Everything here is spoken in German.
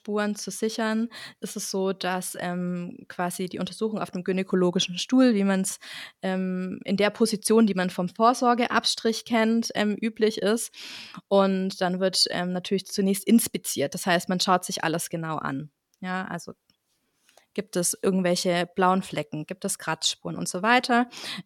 zu sichern, ist es so, dass ähm, quasi die Untersuchung auf dem gynäkologischen Stuhl, wie man es ähm, in der Position, die man vom Vorsorgeabstrich kennt, ähm, üblich ist, und dann wird ähm, natürlich zunächst inspiziert. Das heißt, man schaut sich alles genau an. Ja, also gibt es irgendwelche blauen Flecken, gibt es Kratzspuren und so weiter.